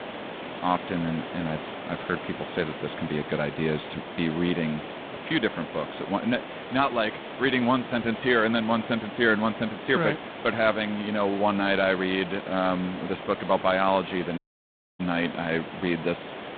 Often and and I've I've heard people say that this can be a good idea is to be reading a few different books at one not like reading one sentence here and then one sentence here and one sentence here right. but but having you know one night I read um, this book about biology the next night I read this